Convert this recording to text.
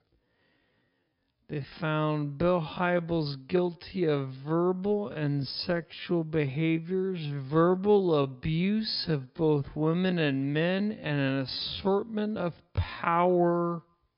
They found Bill Hybels guilty of verbal and sexual behaviors, verbal abuse of both women and men, and an assortment of power